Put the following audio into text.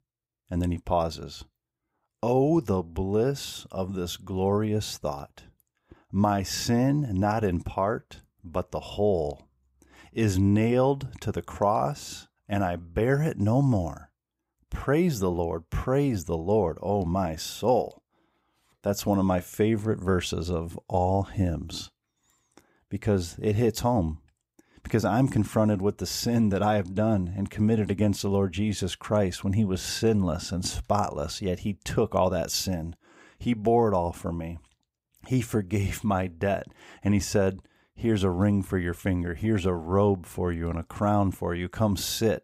and then he pauses. Oh, the bliss of this glorious thought. My sin, not in part, but the whole, is nailed to the cross, and I bear it no more. Praise the Lord, praise the Lord, oh my soul. That's one of my favorite verses of all hymns because it hits home. Because I'm confronted with the sin that I have done and committed against the Lord Jesus Christ when He was sinless and spotless, yet He took all that sin. He bore it all for me. He forgave my debt. And He said, Here's a ring for your finger, here's a robe for you, and a crown for you. Come sit